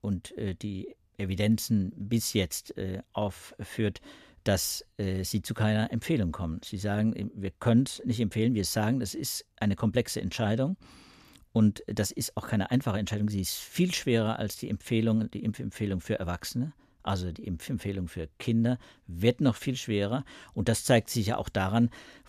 und die Evidenzen bis jetzt äh, aufführt, dass äh, sie zu keiner Empfehlung kommen. Sie sagen, wir können es nicht empfehlen. Wir sagen, es ist eine komplexe Entscheidung. Und das ist auch keine einfache Entscheidung. Sie ist viel schwerer als die Empfehlung, die Impfempfehlung für Erwachsene. Also die Impfempfehlung für Kinder wird noch viel schwerer. Und das zeigt sich ja auch daran,